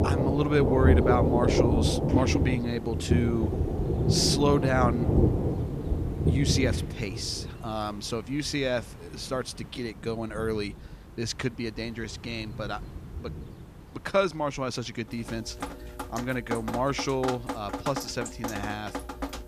I'm a little bit worried about Marshall's Marshall being able to slow down ucf's pace um, so if ucf starts to get it going early this could be a dangerous game but I, but because marshall has such a good defense i'm going to go marshall uh, plus the 17 and a half